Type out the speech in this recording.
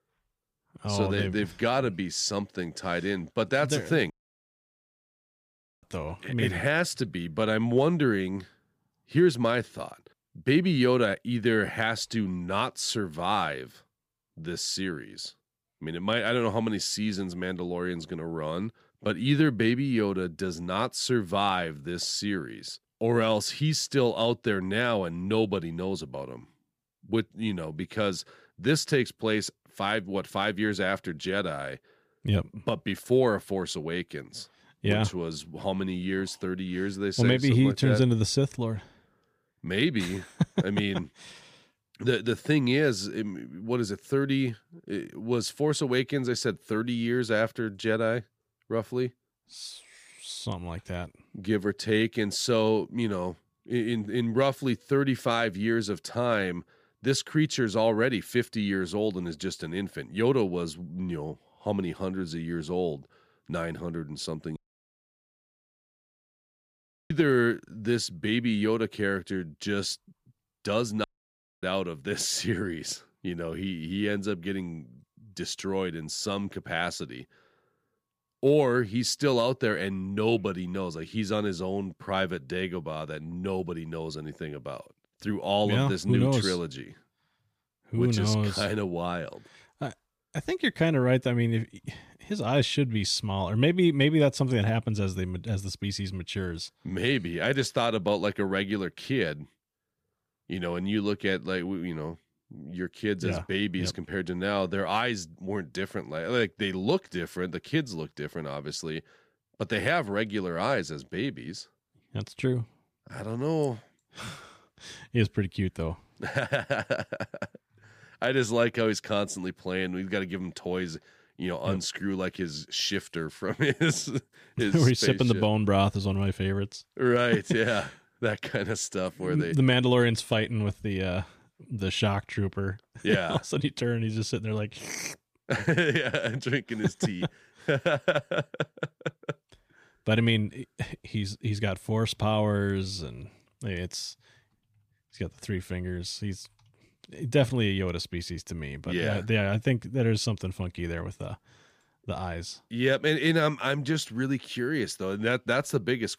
so they, they've, they've gotta be something tied in. But that's there, the thing. not though. I mean, it has to be, but I'm wondering. Here's my thought: Baby Yoda either has to not survive this series. I mean, it might—I don't know how many seasons Mandalorian's going to run, but either Baby Yoda does not survive this series, or else he's still out there now and nobody knows about him. With you know, because this takes place five what five years after Jedi, yeah, but before Force Awakens, yeah, which was how many years? Thirty years, they say. Well, maybe he like turns that. into the Sith Lord. Maybe, I mean, the the thing is, what is it? Thirty it was Force Awakens. I said thirty years after Jedi, roughly, something like that, give or take. And so you know, in in roughly thirty five years of time, this creature is already fifty years old and is just an infant. Yoda was, you know, how many hundreds of years old? Nine hundred and something either this baby Yoda character just does not it out of this series, you know, he he ends up getting destroyed in some capacity or he's still out there and nobody knows like he's on his own private Dagobah that nobody knows anything about through all of yeah, this new knows? trilogy. Who which knows? is kind of wild. I think you're kind of right. I mean, if his eyes should be smaller or maybe maybe that's something that happens as they as the species matures. Maybe. I just thought about like a regular kid, you know, and you look at like you know, your kids yeah. as babies yep. compared to now, their eyes weren't different like like they look different. The kids look different obviously, but they have regular eyes as babies. That's true. I don't know. He's pretty cute though. I just like how he's constantly playing. We've got to give him toys, you know. Unscrew yep. like his shifter from his. his where he's spaceship. sipping the bone broth is one of my favorites. Right? Yeah, that kind of stuff. Where they the Mandalorian's fighting with the uh the shock trooper. Yeah. All of a sudden he turned. He's just sitting there, like, yeah, drinking his tea. but I mean, he's he's got force powers, and it's he's got the three fingers. He's. Definitely a Yoda species to me, but yeah, yeah I think there is something funky there with the the eyes. Yep, yeah, and, and I'm I'm just really curious though. And That that's the biggest